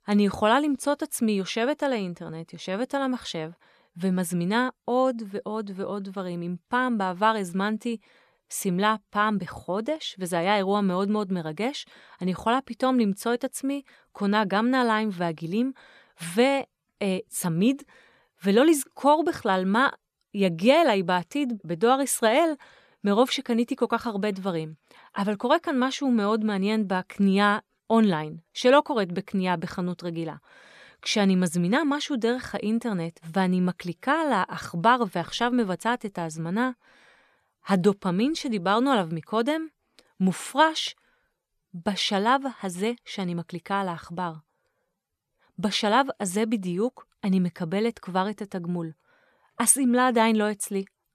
אני יכולה למצוא את עצמי יושבת על האינטרנט, יושבת על המחשב, ומזמינה עוד ועוד ועוד דברים. אם פעם בעבר הזמנתי שמלה פעם בחודש, וזה היה אירוע מאוד מאוד מרגש, אני יכולה פתאום למצוא את עצמי, קונה גם נעליים ועגילים, וצמיד. אה, ולא לזכור בכלל מה יגיע אליי בעתיד בדואר ישראל, מרוב שקניתי כל כך הרבה דברים. אבל קורה כאן משהו מאוד מעניין בקנייה אונליין, שלא קורית בקנייה בחנות רגילה. כשאני מזמינה משהו דרך האינטרנט, ואני מקליקה על העכבר ועכשיו מבצעת את ההזמנה, הדופמין שדיברנו עליו מקודם מופרש בשלב הזה שאני מקליקה על העכבר. בשלב הזה בדיוק, אני מקבלת כבר את התגמול. השמלה עדיין לא אצלי.